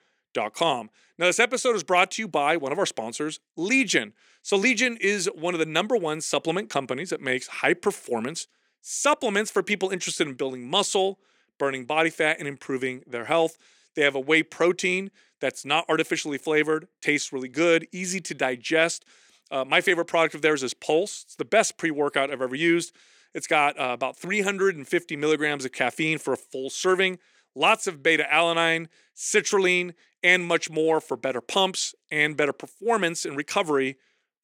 Now, this episode is brought to you by one of our sponsors, Legion. So Legion is one of the number one supplement companies that makes high-performance supplements for people interested in building muscle, burning body fat, and improving their health. They have a whey protein that's not artificially flavored, tastes really good, easy to digest. Uh, my favorite product of theirs is Pulse. It's the best pre workout I've ever used. It's got uh, about 350 milligrams of caffeine for a full serving, lots of beta alanine, citrulline, and much more for better pumps and better performance and recovery